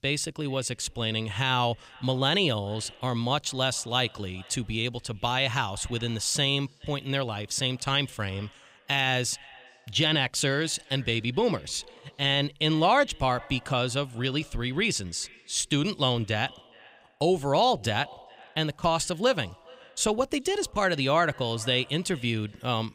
basically was explaining how millennials are much less likely to be able to buy a house within the same point in their life, same time frame as Gen Xers and baby boomers. And in large part because of really three reasons: student loan debt, overall debt, and the cost of living. So, what they did as part of the article is they interviewed um,